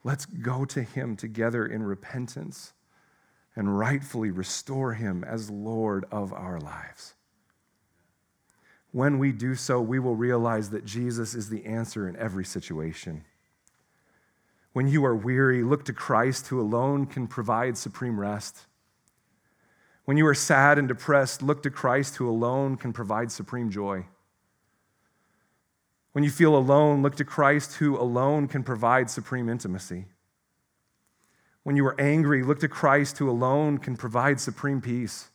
let's go to him together in repentance. And rightfully restore him as Lord of our lives. When we do so, we will realize that Jesus is the answer in every situation. When you are weary, look to Christ who alone can provide supreme rest. When you are sad and depressed, look to Christ who alone can provide supreme joy. When you feel alone, look to Christ who alone can provide supreme intimacy. When you are angry, look to Christ who alone can provide supreme peace.